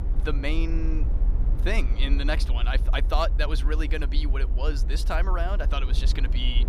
the main thing in the next one. I I thought that was really going to be what it was this time around. I thought it was just going to be